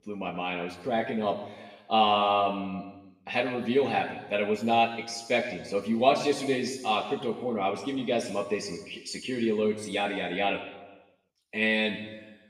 blew my mind. I was cracking up. Um, I had a reveal happen that I was not expecting. So if you watched yesterday's uh, Crypto Corner, I was giving you guys some updates, some security alerts, yada, yada, yada. And